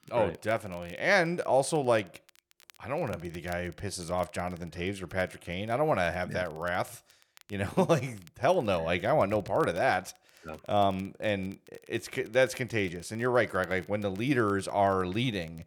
Oh, right. definitely, and also like. I don't want to be the guy who pisses off Jonathan Taves or Patrick Kane. I don't want to have yeah. that wrath, you know. like, hell no. Like, I want no part of that. No. Um, and it's that's contagious. And you're right, Greg. Like, when the leaders are leading